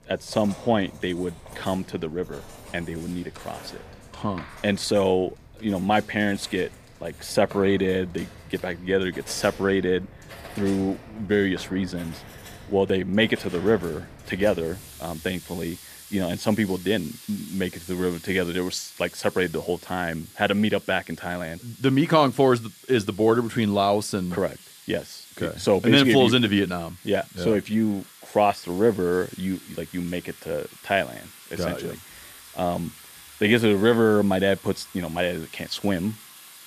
at some point they would come to the river and they would need to cross it huh and so you know my parents get like separated, they get back together. Get separated through various reasons. Well, they make it to the river together. Um, thankfully, you know, and some people didn't make it to the river together. They were like separated the whole time. Had to meet up back in Thailand. The Mekong Forest is the, is the border between Laos and correct. Yes. Okay. So and then it flows into Vietnam. Yeah. yeah. So if you cross the river, you like you make it to Thailand. Essentially, they get to the river. My dad puts. You know, my dad can't swim.